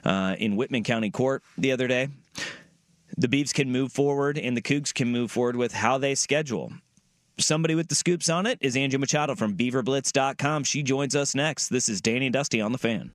uh, in Whitman County Court the other day the beeves can move forward and the cooks can move forward with how they schedule somebody with the scoops on it is Angie Machado from beaverblitz.com she joins us next this is Danny Dusty on the fan